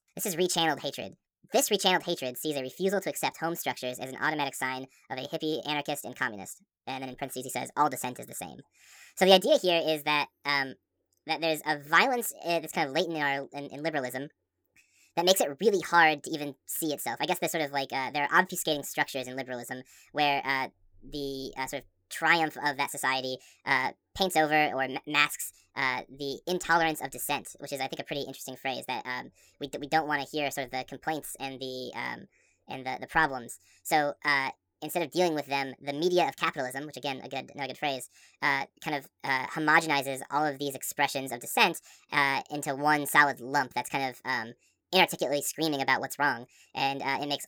this is rechanneled hatred this rechanneled hatred sees a refusal to accept home structures as an automatic sign of a hippie, anarchist, and communist, and then in parentheses he says, "All dissent is the same." So the idea here is that um, that there's a violence uh, that's kind of latent in our in, in liberalism that makes it really hard to even see itself. I guess there's sort of like uh, there are obfuscating structures in liberalism where uh, the uh, sort of triumph of that society. Uh, Paints over or masks uh, the intolerance of dissent, which is, I think, a pretty interesting phrase that um, we d- we don't want to hear. Sort of the complaints and the um, and the the problems. So uh, instead of dealing with them, the media of capitalism, which again, a good another good phrase, uh, kind of uh, homogenizes all of these expressions of dissent uh, into one solid lump that's kind of, um, inarticulately screaming about what's wrong. And, uh, it makes